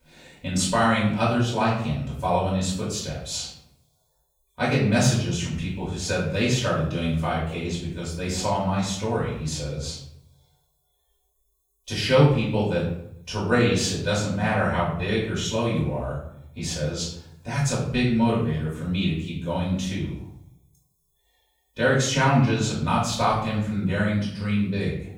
inspiring others like him to follow in his footsteps. I get messages from people who said they started doing 5Ks because they saw my story, he says. To show people that to race it doesn't matter how big or slow you are, he says, That's a big motivator for me to keep going, too. Derek's challenges have not stopped him from daring to dream big.